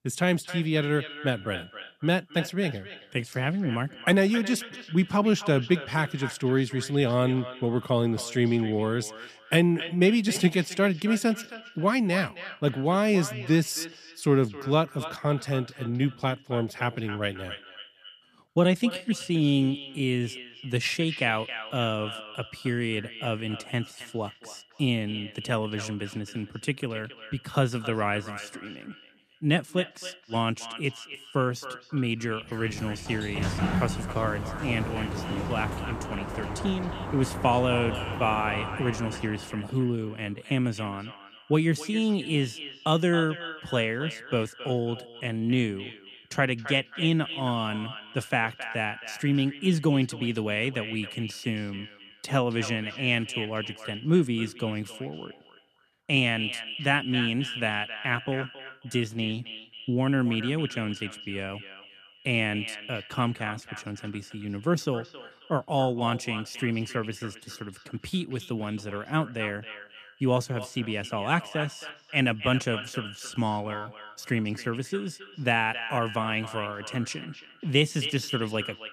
is times tv editor matt brennan matt thanks for being here Thanks for having me, Mark. I know you just we published a big package of stories recently on what we're calling the streaming wars. And maybe just to get started, give me a sense. why now? Like why is this sort of glut of content and new platforms happening right now? What I think you're seeing is the shakeout of a period of intense flux in the television business in particular, because of the rise of streaming. Netflix launched its first major original series, House of Cards and Orange is the New Black, in 2013. It was followed by original series from Hulu and Amazon. What you're seeing is other players, both old and new, try to get in on the fact that streaming is going to be the way that we consume television and, to a large extent, movies going forward. And that means that Apple. Disney, Warner Media, which owns HBO, and uh, Comcast, which owns NBC Universal, are all launching streaming services to sort of compete with the ones that are out there. You also have CBS All Access and a bunch of sort of smaller streaming services that are vying for our attention. This is just sort of like a